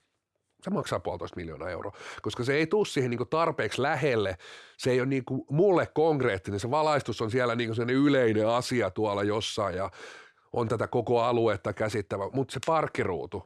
se maksaa puolitoista miljoonaa euroa, koska se ei tule siihen tarpeeksi lähelle, se ei ole niinku mulle konkreettinen, se valaistus on siellä niinku yleinen asia tuolla jossain ja on tätä koko aluetta käsittävä, mutta se parkkiruutu,